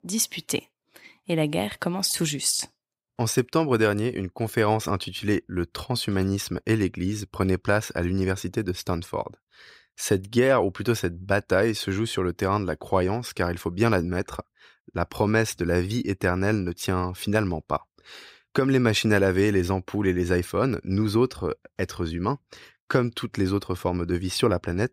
disputer. Et la guerre commence tout juste. En septembre dernier, une conférence intitulée Le transhumanisme et l'Église prenait place à l'université de Stanford. Cette guerre, ou plutôt cette bataille, se joue sur le terrain de la croyance, car il faut bien l'admettre, la promesse de la vie éternelle ne tient finalement pas. Comme les machines à laver, les ampoules et les iPhones, nous autres, êtres humains, comme toutes les autres formes de vie sur la